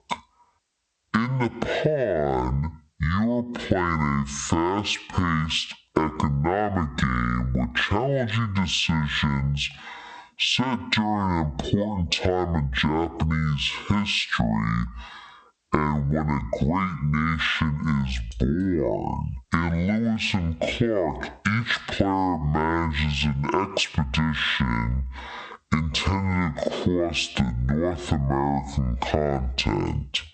In Nippon, you are playing a fast paced economic game with challenging decisions set during an important time in Japanese history. And when a great nation is born. In Lewis and Clark, each player manages an expedition intended to cross the North American continent.